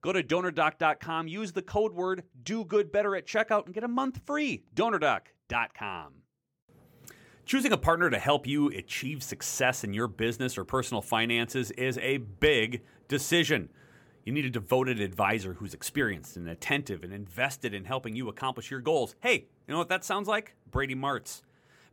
go to donordoc.com use the code word do good better at checkout and get a month free donordoc.com Choosing a partner to help you achieve success in your business or personal finances is a big decision. You need a devoted advisor who's experienced and attentive and invested in helping you accomplish your goals. Hey, you know what that sounds like? Brady Martz.